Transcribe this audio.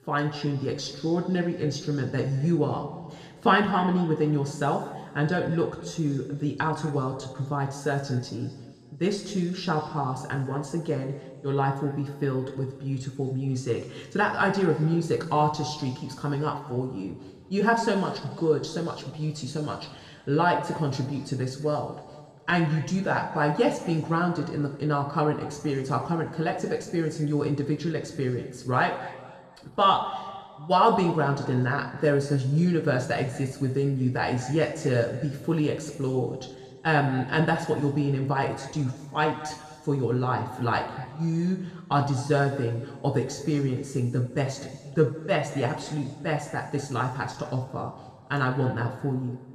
fine tune the extraordinary instrument that you are. Find harmony within yourself and don't look to the outer world to provide certainty. This too shall pass, and once again your life will be filled with beautiful music. So that idea of music artistry keeps coming up for you. You have so much good, so much beauty, so much light to contribute to this world. And you do that by yes, being grounded in the in our current experience, our current collective experience, and your individual experience, right? But while being grounded in that, there is a universe that exists within you that is yet to be fully explored. Um, and that's what you're being invited to do fight for your life. Like you are deserving of experiencing the best, the best, the absolute best that this life has to offer. And I want that for you.